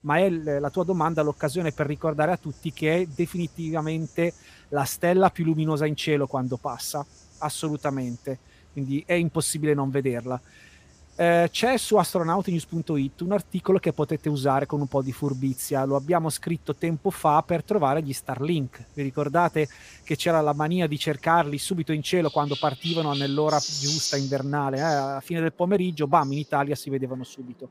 ma è l- la tua domanda, l'occasione per ricordare a tutti che è definitivamente la stella più luminosa in cielo quando passa, assolutamente. Quindi è impossibile non vederla. Uh, c'è su astronautinews.it un articolo che potete usare con un po' di furbizia, lo abbiamo scritto tempo fa per trovare gli Starlink. Vi ricordate che c'era la mania di cercarli subito in cielo quando partivano nell'ora giusta invernale? Eh? A fine del pomeriggio, bam, in Italia si vedevano subito.